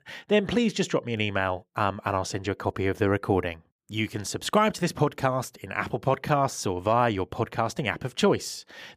then please just drop me an email um, and I'll send you a copy of the recording. You can subscribe to this podcast in Apple Podcasts or via your podcasting app of choice.